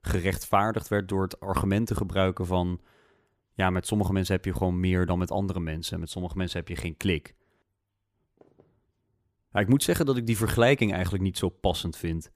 gerechtvaardigd werd door het argument te gebruiken van: ja, met sommige mensen heb je gewoon meer dan met andere mensen. Met sommige mensen heb je geen klik. Maar ik moet zeggen dat ik die vergelijking eigenlijk niet zo passend vind.